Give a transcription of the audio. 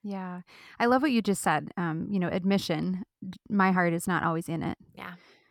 Yeah. I love what you just said. Um, you know, admission, my heart is not always in it. Yeah.